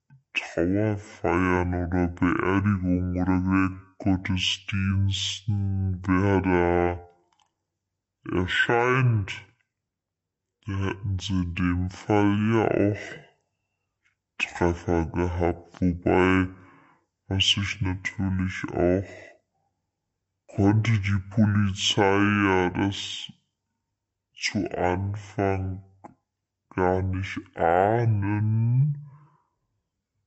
Trauerfeiern oder Beerdigungen oder Gottesdiensten wer da erscheint. Da hätten sie in dem Fall ja auch Treffer gehabt, wobei was ich natürlich auch konnte die Polizei ja das zu Anfang gar nicht ahnen,